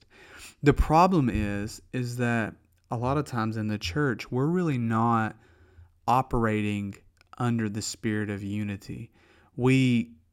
the problem is is that a lot of times in the church we're really not operating under the spirit of unity we